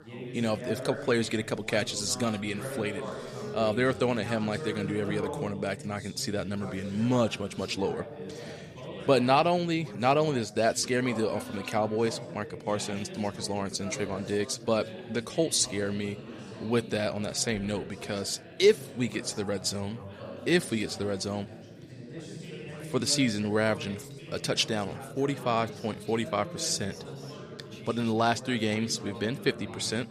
you know, if, if a couple players get a couple catches, it's going to be inflated. Uh, they're throwing at him like they're going to do every other cornerback, and I can see that number being much, much, much lower. But not only, not only does that scare me the, from the Cowboys, marcus Parsons, Demarcus Lawrence, and Trayvon Diggs, but the Colts scare me with that. On that same note, because if we get to the red zone, if we get to the red zone. For the season, we're averaging a touchdown on 45.45%. But in the last three games, we've been